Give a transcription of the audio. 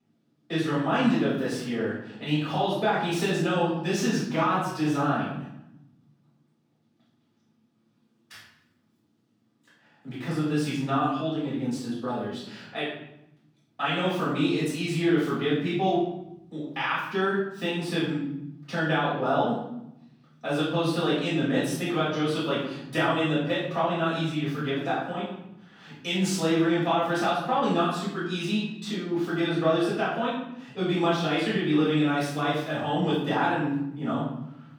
is reminded of this here and he calls back and he says, No, this is God's design. And because of this, he's not holding it against his brothers. I, I know for me it's easier to forgive people after things have turned out well, as opposed to like in the midst. Think about Joseph like down in the pit. Probably not easy to forgive at that point. In slavery in Potiphar's house, probably not super easy to forgive his brothers at that point. It would be much nicer to be living a nice life at home with dad and you know